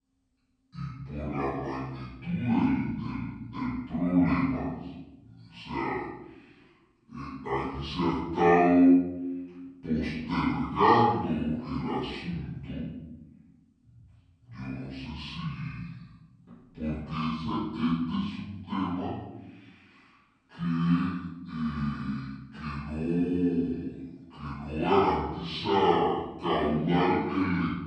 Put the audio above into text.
y por la magnitud del, del, del problema, o sea, eh, aquí se ha estado postergando el asunto. Yo no sé si, porque este, este es un tema que, eh, que, no, que no garantiza caudal